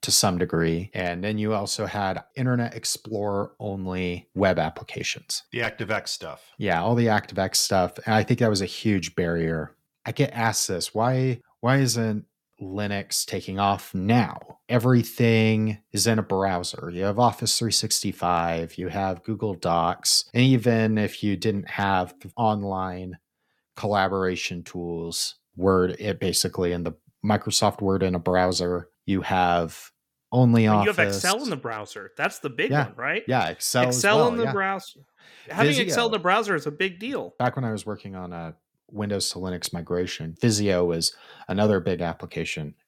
to some degree. And then you also had Internet Explorer only web applications. The ActiveX stuff. Yeah, all the ActiveX stuff. And I think that was a huge barrier. I get asked this why, why isn't Linux taking off now? Everything is in a browser. You have Office 365, you have Google Docs, and even if you didn't have the online. Collaboration tools, Word, it basically in the Microsoft Word in a browser, you have only when Office. You have Excel in the browser. That's the big yeah. one, right? Yeah, Excel. Excel well, in the yeah. browser. Having Visio. Excel in the browser is a big deal. Back when I was working on a windows to linux migration visio is another big application